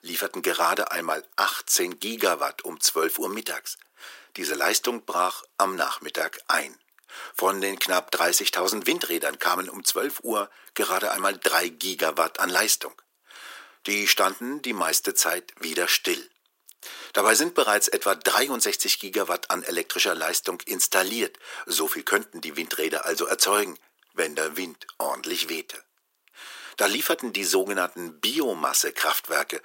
lieferten gerade einmal 18 Gigawatt um 12 Uhr mittags. Diese Leistung brach am Nachmittag ein. Von den knapp 30.000 Windrädern kamen um 12 Uhr gerade einmal 3 Gigawatt an Leistung. Die standen die meiste Zeit wieder still. Dabei sind bereits etwa 63 Gigawatt an elektrischer Leistung installiert. So viel könnten die Windräder also erzeugen, wenn der Wind ordentlich wehte. Da lieferten die sogenannten Biomassekraftwerke